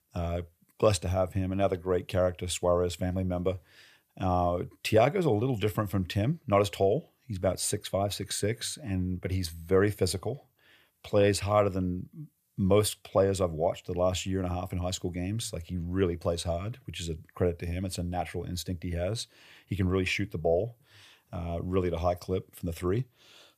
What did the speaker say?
uh, blessed to have him another great character suarez family member uh, tiago's a little different from tim not as tall he's about six five six six and but he's very physical Plays harder than most players I've watched the last year and a half in high school games. Like he really plays hard, which is a credit to him. It's a natural instinct he has. He can really shoot the ball, uh, really at a high clip from the three.